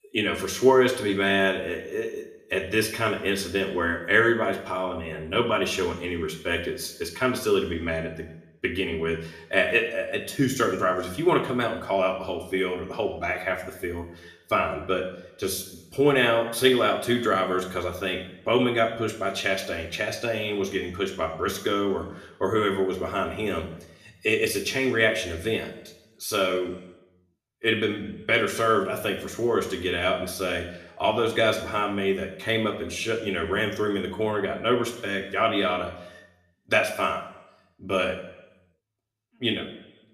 you know, for Suarez to be mad it, it, at this kind of incident where everybody's piling in, nobody's showing any respect, it's it's kind of silly to be mad at the beginning with at, at, at two certain drivers. If you want to come out and call out the whole field or the whole back half of the field, fine, but just point out single out two drivers. Cause I think Bowman got pushed by Chastain Chastain was getting pushed by Briscoe or, or whoever was behind him. It, it's a chain reaction event. So it had been better served, I think for Suarez to get out and say all those guys behind me that came up and sh- you know, ran through me in the corner, got no respect, yada, yada. That's fine. But you know,